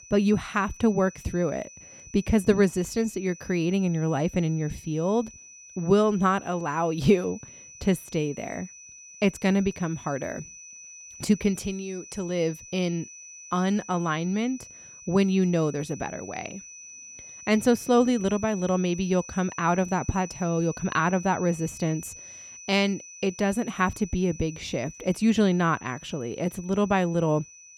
but you have to work through it because the resistance that you're creating in your life and in your field will not allow you to stay there. It's going to become harder to continue to live in unalignment when you know there's a better way. And so, slowly, little by little, maybe you'll come out of that plateau, you'll come out of that resistance, and it doesn't have to be a big shift. It's usually not, actually, it's little by little